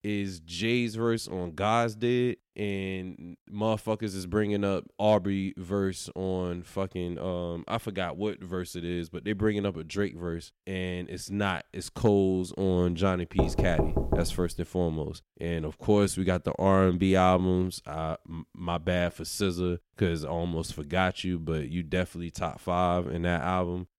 is Jay's verse on God's Dead and motherfuckers is bringing up aubrey verse on fucking um i forgot what verse it is but they're bringing up a drake verse and it's not it's Cole's on johnny p's caddy that's first and foremost and of course we got the r&b albums uh my bad for scissor cause i almost forgot you but you definitely top five in that album